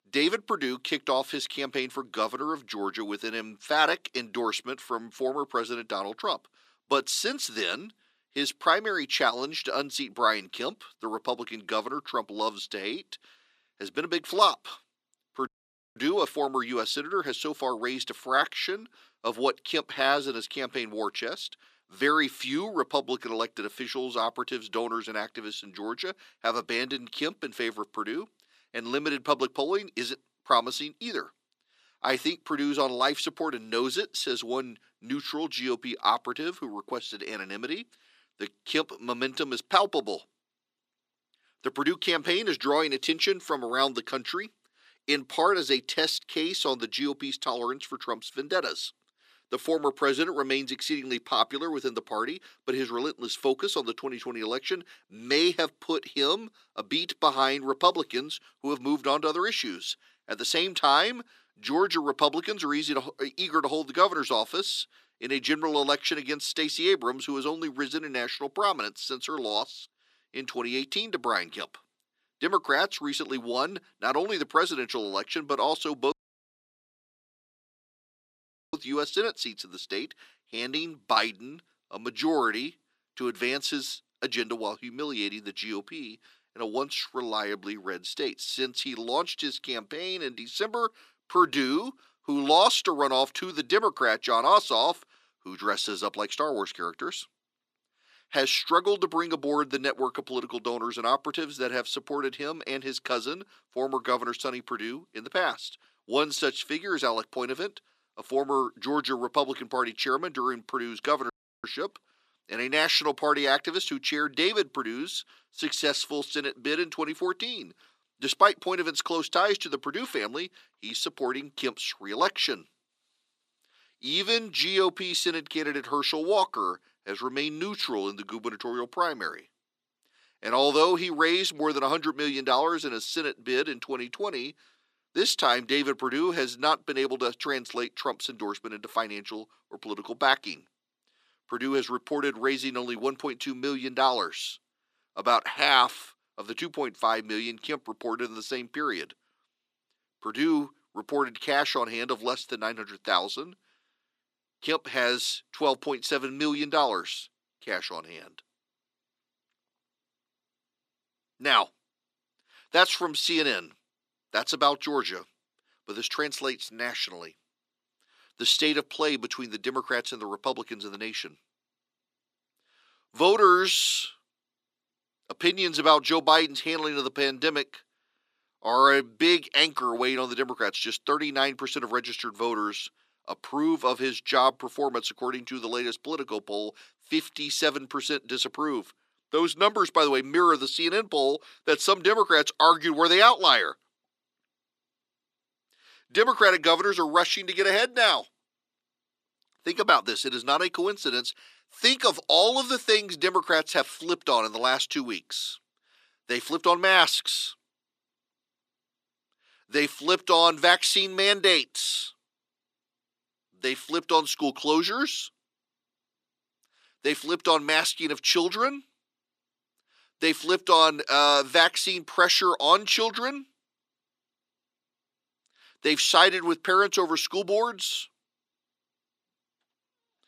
David Perdue kicked off his campaign for governor of Georgia with an emphatic endorsement from former President Donald Trump. But since then, his primary challenge to unseat Brian Kemp, the Republican governor Trump loves to hate, has been a big flop. Perdue, a former US senator, has so far raised a fraction of what Kemp has in his campaign war chest. Very few Republican elected officials, operatives, donors, and activists in Georgia have abandoned Kemp in favor of Purdue, and limited public polling isn't promising either. I think Purdue's on life support and knows it, says one neutral GOP operative who requested anonymity. The Kemp momentum is palpable. The Purdue campaign is drawing attention from around the country, in part as a test case on the GOP's tolerance for Trump's vendettas. The former president remains exceedingly popular within the party, but his relentless focus on the 2020 election may have put him a beat behind Republicans who have moved on to other issues. At the same time, Georgia Republicans are easy to, eager to hold the governor's office in a general election against Stacey Abrams, who has only risen in national prominence since her loss in 2018 to Brian Kemp. Democrats recently won not only the presidential election but also both US Senate seats of the state, handing Biden a majority to advance his agenda while humiliating the GOP in a once reliably red state. Since he launched his campaign in December, Purdue, who lost a runoff to the Democrat, John Ossoff, who dresses up like Star Wars characters, has struggled to bring aboard the network of political donors and operatives that have supported him and his cousin, former Governor Sonny Purdue, in the past. One such figure is Alec Poinavent, a former Georgia Republican Party chairman during Purdue's governorship. And a national party activist who chaired David Perdue's successful Senate bid in 2014. Despite Point of It's close ties to the Perdue family, he's supporting Kemp's reelection. Even GOP Senate candidate Herschel Walker has remained neutral in the gubernatorial primary. And although he raised more than $100 million in a Senate bid in 2020, this time David Perdue has not been able to translate Trump's endorsement into financial or political backing. Purdue has reported raising only 1.2 million dollars, about half of the 2.5 million Kemp reported in the same period. Purdue reported cash on hand of less than 900,000. Kemp has 12.7 million dollars cash on hand. Now, that's from CNN. That's about Georgia, but this translates nationally the state of play between the democrats and the republicans in the nation voters opinions about joe biden's handling of the pandemic are a big anchor weighing on the democrats just 39 percent of registered voters approve of his job performance according to the latest political poll 57 percent disapprove those numbers by the way mirror the cnn poll that some democrats argued were the outlier. Democratic governors are rushing to get ahead now. Think about this. It is not a coincidence. Think of all of the things Democrats have flipped on in the last two weeks. They flipped on masks, they flipped on vaccine mandates, they flipped on school closures, they flipped on masking of children, they flipped on uh, vaccine pressure on children. They've sided with parents over school boards.